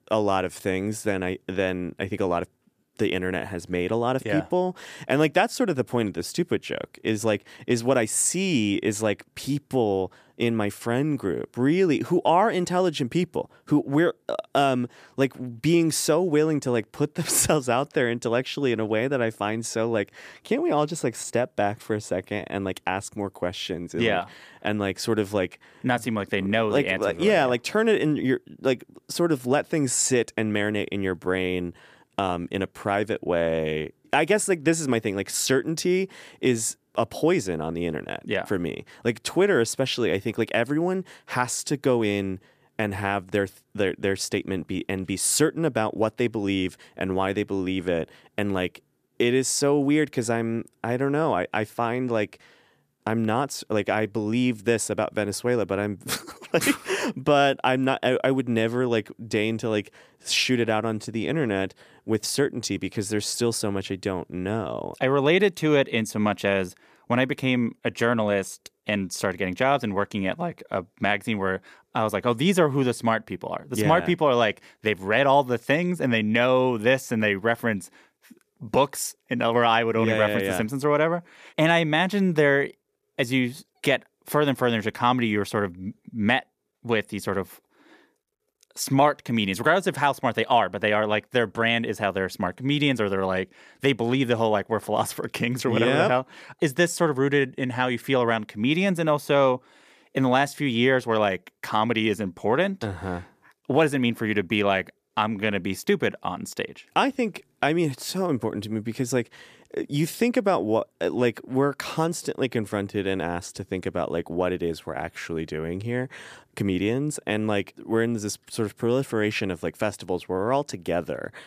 a lot of things than I than I think a lot of the internet has made a lot of yeah. people, and like that's sort of the point of the stupid joke is like is what I see is like people. In my friend group, really, who are intelligent people who we're um, like being so willing to like put themselves out there intellectually in a way that I find so like, can't we all just like step back for a second and like ask more questions? And, yeah. Like, and like sort of like, not seem like they know like, the answer. Like, yeah. Like. like turn it in your, like sort of let things sit and marinate in your brain um, in a private way. I guess like this is my thing like, certainty is a poison on the internet yeah for me like twitter especially i think like everyone has to go in and have their th- their their statement be and be certain about what they believe and why they believe it and like it is so weird because i'm i don't know i i find like I'm not like I believe this about Venezuela, but I'm, like, but I'm not. I, I would never like deign to like shoot it out onto the internet with certainty because there's still so much I don't know. I related to it in so much as when I became a journalist and started getting jobs and working at like a magazine where I was like, oh, these are who the smart people are. The yeah. smart people are like they've read all the things and they know this and they reference books, and where I would only yeah, reference yeah, yeah. The Simpsons or whatever. And I imagine there. As you get further and further into comedy, you're sort of met with these sort of smart comedians, regardless of how smart they are, but they are like their brand is how they're smart comedians, or they're like they believe the whole like we're philosopher kings or whatever yep. the hell. Is this sort of rooted in how you feel around comedians? And also, in the last few years where like comedy is important, uh-huh. what does it mean for you to be like, I'm gonna be stupid on stage? I think, I mean, it's so important to me because like. You think about what, like, we're constantly confronted and asked to think about, like, what it is we're actually doing here, comedians. And, like, we're in this sort of proliferation of, like, festivals where we're all together